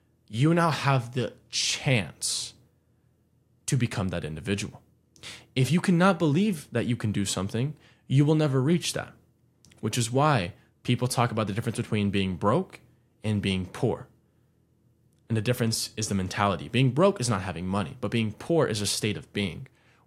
you now have the chance to become that individual. If you cannot believe that you can do something, you will never reach that, which is why people talk about the difference between being broke and being poor. And the difference is the mentality. Being broke is not having money, but being poor is a state of being